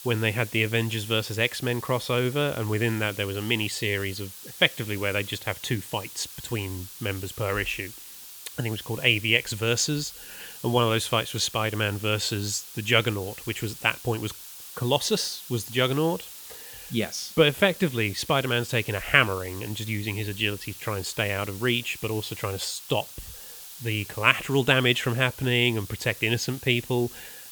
when they had the Avengers versus X-Men crossover, and within that there was a mini series of effectively where they just have two fights between members per issue. I think it was called AVX versus, and one of those fights was Spider-Man versus the Juggernaut, which was at that point was Colossus was the Juggernaut. Yes, but effectively Spider-Man's taking a hammering and just using his agility to try and stay out of reach, but also trying to stop the collateral damage from happening and protect innocent people